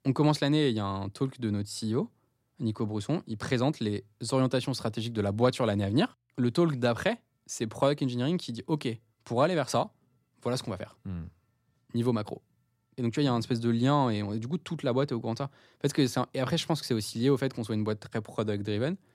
on commence l'année il y a un talk de notre CEO Nico Brusson il présente les orientations stratégiques de la boîte l'année à venir le talk d'après c'est product engineering qui dit ok pour aller vers ça voilà ce qu'on va faire hmm. niveau macro et donc tu vois il y a un espèce de lien et du coup toute la boîte est au courant En fait que c'est un... et après je pense que c'est aussi lié au fait qu'on soit une boîte très product-driven,